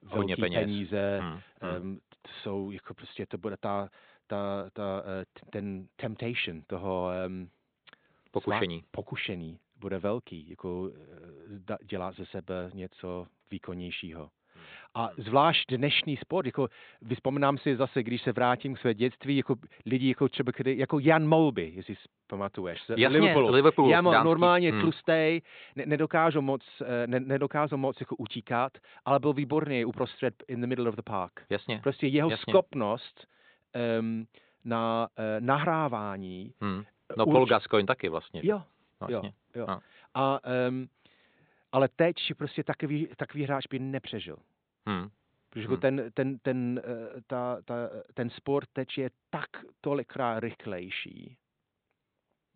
velké peníze, hmm. hmm. um, to jsou jako prostě to bude ta, ta, ta ten temptation toho um, pokušení. pokušení bude velký, jako dělá ze sebe něco výkonnějšího. A zvlášť dnešní sport, jako si zase, když se vrátím k své dětství, jako lidi, jako, třeba kdy, jako Jan Molby, jestli si pamatuješ. Jasně, Liverpool. Liverpool Jan normálně mm. tlustý, ne- nedokázal moc, ne- moc jako, utíkat, ale byl výborný uprostřed in the middle of the park. Jasně. Prostě jeho schopnost um, na uh, nahrávání. Mm. No uč... Paul Gascoigne taky vlastně. Že? Jo. Vlastně. jo, jo. Ah. A, um, ale teď prostě takový, takový hráč by nepřežil. Hmm. Protože hmm. Ten, ten, ten, ta, ta, ten sport teď je tak tolikrát rychlejší,